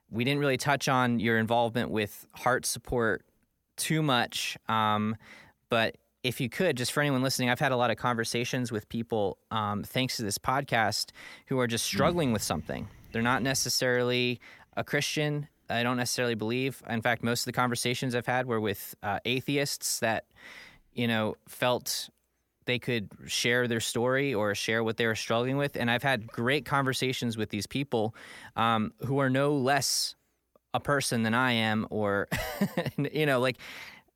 we didn't really touch on your involvement with heart support too much. Um, but if you could, just for anyone listening, I've had a lot of conversations with people, um, thanks to this podcast, who are just struggling mm. with something. They're not necessarily a Christian. I don't necessarily believe. In fact, most of the conversations I've had were with uh, atheists that, you know, felt they could share their story or share what they were struggling with. And I've had great conversations with these people um, who are no less a person than I am. Or, you know, like,